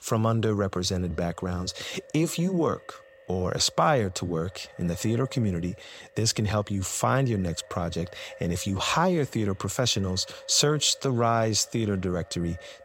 from underrepresented backgrounds. If you work, or aspire to work in the theater community, this can help you find your next project. And if you hire theater professionals, search the Rise Theater directory